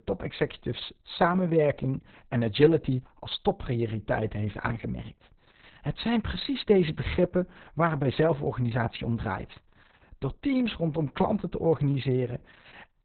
Top Executives samenwerking en agility als topprioriteiten heeft aangemerkt. Het zijn precies deze begrippen waarbij zelforganisatie omdraait. Door teams rondom klanten te organiseren